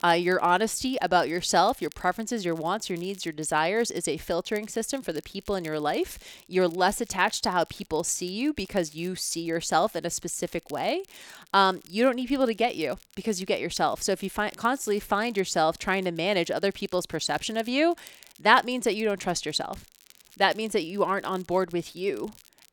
uh, your honesty about yourself your preferences your wants your needs your desires is a filtering system for the people in your life you're less attached to how people see you because you see yourself in a specific way um, you don't need people to get you because you get yourself so if you fi- constantly find yourself trying to manage other people's perception of you that means that you don't trust yourself that means that you aren't on board with you